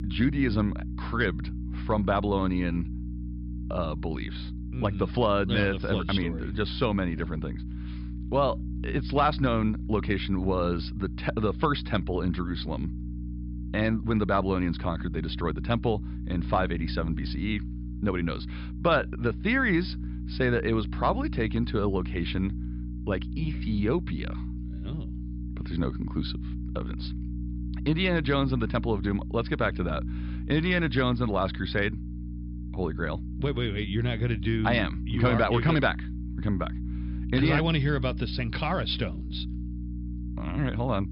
Judaism cribbed from Babylonian uh, beliefs, like mm, the flood myth. Yeah, the flood and, I mean, just so many different things. Well, its last known location was the te- the first temple in Jerusalem, and when the Babylonians conquered, they destroyed the temple in 587 BCE. Nobody knows, but the theories say that it was probably taken to a location like Ethiopia. Oh. But there's no conclusive evidence. Indiana Jones and the Temple of Doom. Let's get back to that. Indiana Jones and the Last Crusade. Holy Grail. Wait, wait, wait. You're not going to do... I am. You coming are, back. We're, you're coming back. We're coming back. We're coming back. Indiana- I want to hear about the Sankara Stones. All right, hold on.